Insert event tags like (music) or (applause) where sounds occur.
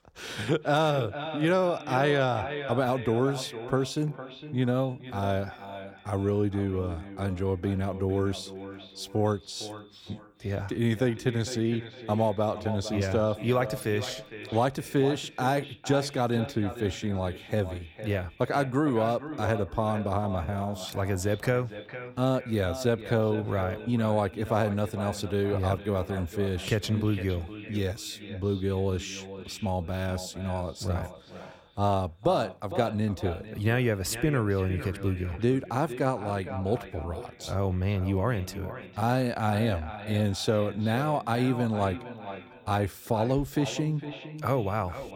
(laughs) uh you know i uh I'm an outdoors person, you know i I really do. Uh, I enjoy being outdoors, sports, yeah. Anything Tennessee? I'm all about Tennessee yeah. stuff. You like to fish? I like to fish. I just got into fishing like heavy. Yeah. Like I grew up, I had a pond behind my house, like a Zebco. Uh, yeah, Zebco. Right. You know, like if I had nothing else to do, yeah. I'd go out there and fish, catching Be, bluegill. Yes, bluegillish, small bass. You know all that stuff. Right. Uh, but I've gotten into it. Now you have a spinner reel and you catch bluegill. Dude, I've got like multiple rods. Oh man, you are into it. I, I am. And so now I even like, I follow fishing. Oh wow.